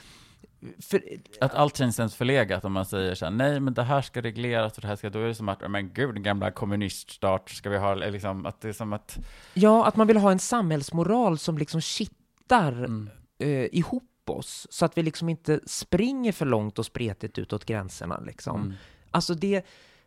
För, att allt känns förlegat om man säger så här, nej, men det här ska regleras och det här ska, då är det som att, oh men gud, gamla kommuniststart ska vi ha, liksom, att det är som att... Ja, att man vill ha en samhällsmoral som liksom kittar mm. eh, ihop oss, så att vi liksom inte springer för långt och spretigt utåt gränserna liksom. Mm. Alltså Det